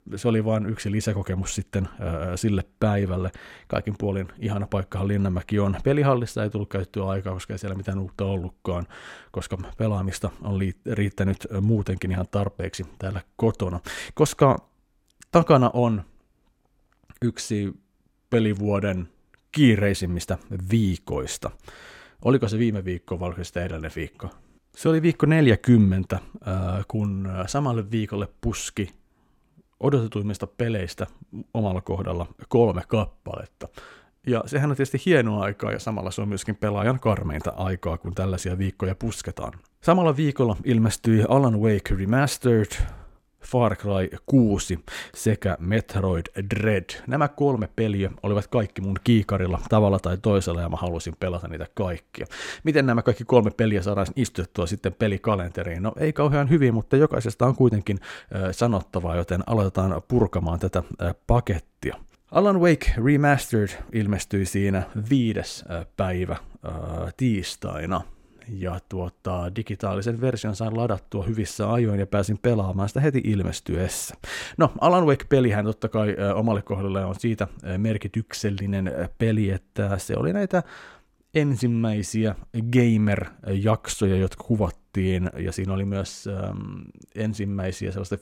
se oli vain yksi lisäkokemus sitten sille päivälle. Kaikin puolin ihana paikkahan Linnanmäki on. Pelihallissa ei tullut käyttöä aikaa, koska ei siellä mitään uutta ollutkaan, koska pelaamista on riittänyt muutenkin ihan tarpeeksi täällä kotona. Koska takana on yksi pelivuoden kiireisimmistä viikoista. Oliko se viime oliko se edellinen viikko? Se oli viikko 40, kun samalle viikolle puski odotetuimmista peleistä omalla kohdalla kolme kappaletta. Ja sehän on tietysti hieno aikaa ja samalla se on myöskin pelaajan karmeinta aikaa, kun tällaisia viikkoja pusketaan. Samalla viikolla ilmestyi Alan Wake Remastered. Far Cry 6 sekä Metroid Dread. Nämä kolme peliä olivat kaikki mun kiikarilla tavalla tai toisella ja mä halusin pelata niitä kaikkia. Miten nämä kaikki kolme peliä saadaan istuttua sitten pelikalenteriin? No ei kauhean hyvin, mutta jokaisesta on kuitenkin äh, sanottavaa, joten aloitetaan purkamaan tätä äh, pakettia. Alan Wake Remastered ilmestyi siinä viides äh, päivä äh, tiistaina ja tuota, digitaalisen version sain ladattua hyvissä ajoin ja pääsin pelaamaan sitä heti ilmestyessä. No, Alan Wake-pelihän totta kai omalle kohdalle on siitä merkityksellinen peli, että se oli näitä ensimmäisiä gamer-jaksoja, jotka kuvat ja siinä oli myös ähm, ensimmäisiä sellaista